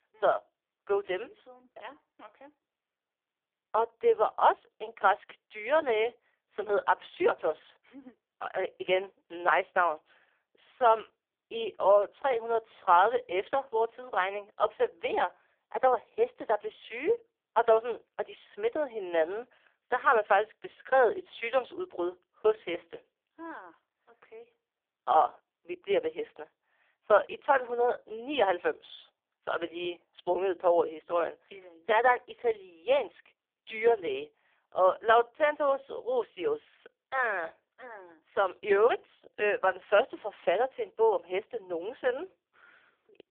Så go det dem. Siden. Ja, okay. Og det var også en græsk dyrelæge, som hed Absyrtos. Og igen, nice navn. Som i år 330 efter vores tidsregning observerer, at der var heste, der blev syge. Og, der var sådan, og de smittede hinanden. Så der har man faktisk beskrevet et sygdomsudbrud hos heste. Ah, okay. Og vi bliver ved hestene. For i 1299, så er vi lige sprunget et par år i historien, ja, der er der en italiensk dyrlæge, og Lautentos Rusius, øh, uh. som i øvrigt øh, var den første forfatter til en bog om heste nogensinde.